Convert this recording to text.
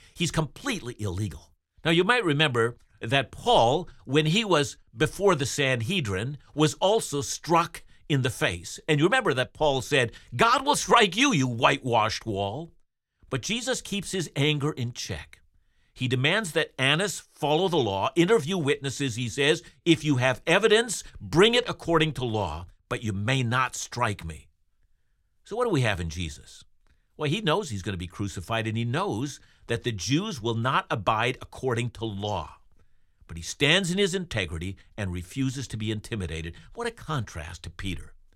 He's completely illegal. Now, you might remember that Paul, when he was before the Sanhedrin, was also struck in the face. And you remember that Paul said, God will strike you, you whitewashed wall. But Jesus keeps his anger in check he demands that annas follow the law interview witnesses he says if you have evidence bring it according to law but you may not strike me so what do we have in jesus well he knows he's going to be crucified and he knows that the jews will not abide according to law but he stands in his integrity and refuses to be intimidated what a contrast to peter